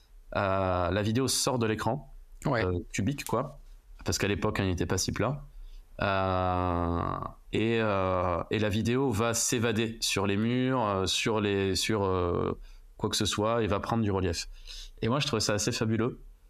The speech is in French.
la vidéo sort de l'écran ouais. euh, cubique quoi, parce qu'à l'époque hein, il n'était pas si plat, euh, et, euh, et la vidéo va s'évader sur les murs, sur les, sur euh, quoi que ce soit, et va prendre du relief. Et moi, je trouvais ça assez fabuleux.